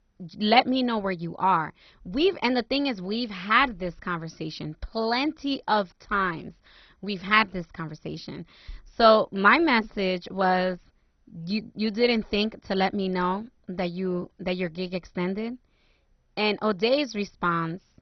Let me know where you are. We've and the thing is, we've had this conversation plenty of times. We've had this conversation. So my message was, you you didn't think to let me know that you that your gig extended, and O'Day's response